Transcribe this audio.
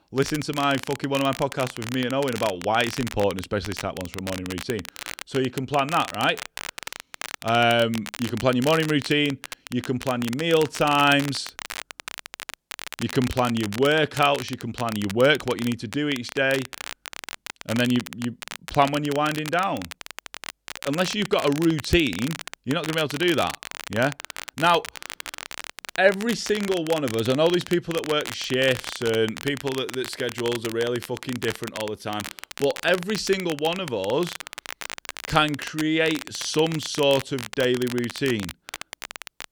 listen to my fucking one of my podcasts with me and Owen about why it's important, especially type ones, for a morning routine. So you can plan that, right? Um, you can plan your morning routine. You can plan your meal times. You can plan your workouts. You can plan your work, what you need to do each day. And then you, you plan when you're winding down. Unless you've got a routine, you're not going to be able to do that. Yeah. Now, every single one of us and all these people that work shifts and people that, that schedules are really fucking different all the time. But every single one of us can create some sort of daily routine.